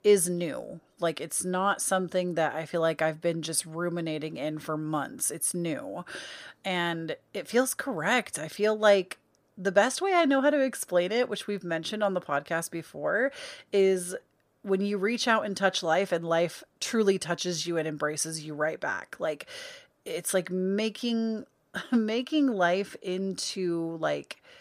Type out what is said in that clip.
is new. Like it's not something that I feel like I've been just ruminating in for months. It's new. And it feels correct. I feel like the best way I know how to explain it, which we've mentioned on the podcast before, is when you reach out and touch life and life truly touches you and embraces you right back like it's like making making life into like